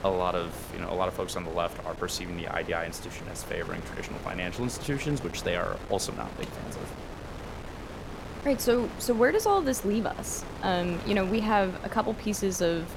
a lot of you know a lot of folks on the left are perceiving the IDI institution as favoring traditional financial institutions, which they are also not big fans of right so so where does all this leave us um you know we have a couple pieces of